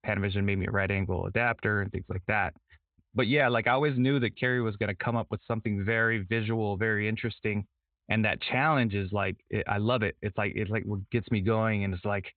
Panavision made me a right angle adapter and things like that. But yeah, like I always knew that Carrie was going to come up with something very visual, very interesting. And that challenge is like, it, I love it. It's like, it's like what gets me going. And it's like,